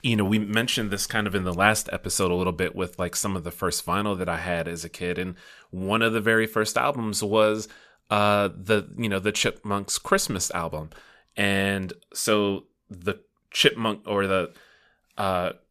you know we mentioned this kind of in the last episode a little bit with like some of the first vinyl that i had as a kid and one of the very first albums was uh the you know the chipmunks christmas album and so the chipmunk or the uh